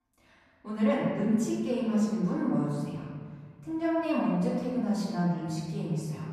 오늘은 눈치게임 하신 분 모여주세요. 팀장님 언제 퇴근하시나 눈치게임 있어요.